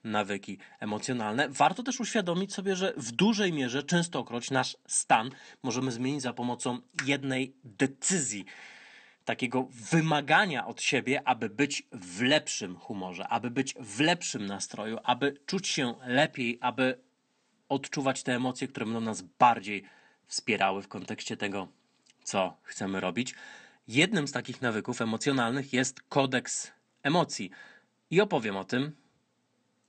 nawyki emocjonalne. Warto też uświadomić sobie, że w dużej mierze, często nasz stan możemy zmienić za pomocą jednej decyzji. Takiego wymagania od siebie, aby być w lepszym humorze, aby być w lepszym nastroju, aby czuć się lepiej, aby odczuwać te emocje, które będą nas bardziej wspierały w kontekście tego, co chcemy robić. Jednym z takich nawyków emocjonalnych jest kodeks emocji. I opowiem o tym.